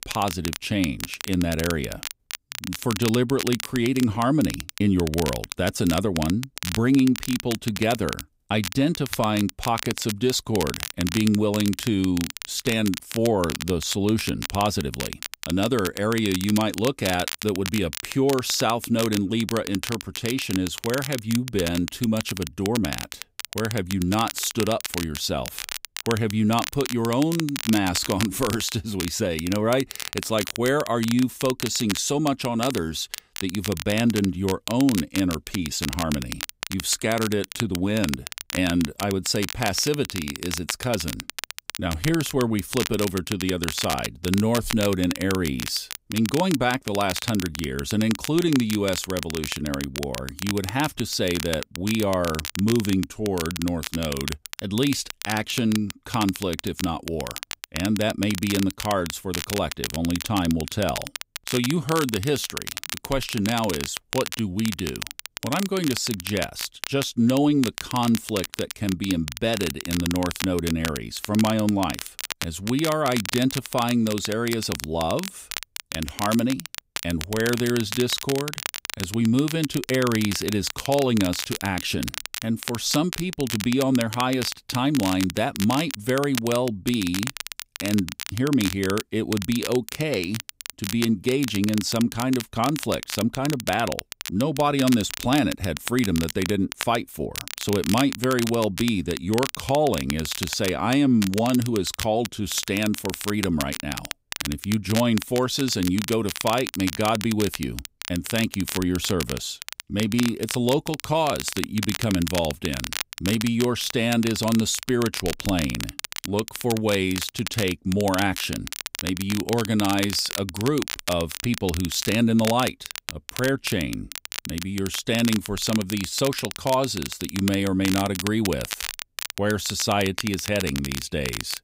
positive change in that area. For deliberately creating harmony in your world, that's another one. Bringing people together, identifying pockets of discord, and being willing to stand for the solution positively. Another area you might look at that would be a pure south note in Libra interpretation is where have you been too much of a doormat? Where have you not stood up for yourself? Where have you not put your own mask on first, as we say? You know, right? It's like where are you focusing so much on others that you've abandoned your own inner peace and harmony? You've scattered it to the wind. And I would say passivity is its cousin. Now, here's where we flip it over to the other side, the North Node in Aries. I mean, going back the last hundred years, and including the U.S. Revolutionary War, you would have to say that we are moving toward North Node, at least action, conflict, if not war. And that may be in the cards for the collective, only time will tell. So, you heard the history. The question now is what do we do? What I'm going to suggest, just knowing the conflict that can be embedded in the North Node in Aries from my own life, as we are identifying those areas of love and harmony and where there is discord, as we move into Aries, it is calling us to action. And for some people to be on their highest timeline, that might very well be, and hear me here, it would be okay to be engaging in some kind of conflict, some kind of battle. Nobody on this planet had freedom that they didn't fight for. So it might very well be that your calling is to say, I am one who is called to stand for freedom right now. And if you join forces and you go to fight, may God be with you and thank you for your service. Maybe it's a local cause that you become involved in. Maybe your stand is on the spiritual plane. Look for ways to take more action. Maybe you organize a group of people who stand in the light, a prayer chain. Maybe you're standing for some of these social causes that you may or may not agree with, where society is heading these days.